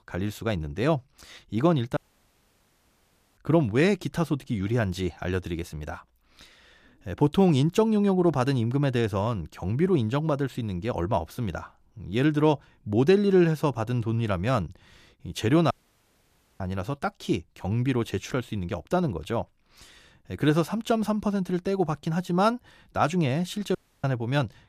갈릴 수가 있는데요 이건 일단 그럼 왜 기타소득이 유리한지 알려드리겠습니다 보통 인적용역으로 받은 임금에 대해선 경비로 인정받을 수 있는 게 얼마 없습니다 예를 들어, 모델 일을 해서 받은 돈이라면 재료나 아니라서 딱히 경비로 제출할 수 있는 게 없다는 거죠. 그래서 3.3%를 떼고 받긴 하지만 나중에 실제로 계산해 보면